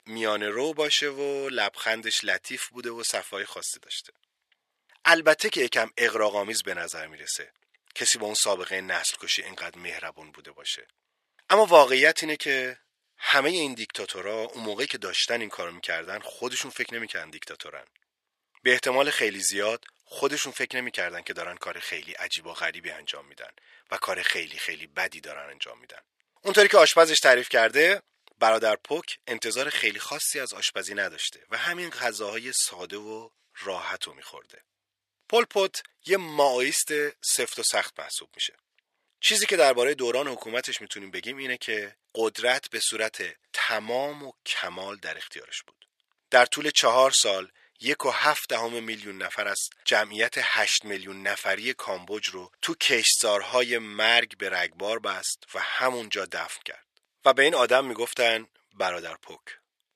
میانه رو باشه و لبخندش لطیف بوده و صفای خاصی داشته البته که یکم اقراغامیز به نظر میرسه کسی با اون سابقه نسل کشی اینقدر مهربون بوده باشه اما واقعیت اینه که همه این دیکتاتورا اون موقعی که داشتن این کارو میکردن خودشون فکر نمیکردن دیکتاتورن به احتمال خیلی زیاد خودشون فکر نمیکردن که دارن کار خیلی عجیب و غریبی انجام میدن و کار خیلی خیلی بدی دارن انجام میدن اونطوری که آشپزش تعریف کرده برادر پوک انتظار خیلی خاصی از آشپزی نداشته و همین غذاهای ساده و راحت رو میخورده پولپوت یه مائیست سفت و سخت محسوب میشه چیزی که درباره دوران حکومتش میتونیم بگیم اینه که قدرت به صورت تمام و کمال در اختیارش بود در طول چهار سال یک و هفت همه میلیون نفر از جمعیت هشت میلیون نفری کامبوج رو تو کشتزارهای مرگ به رگبار بست و همونجا دفن کرد و به این آدم میگفتن برادر پوک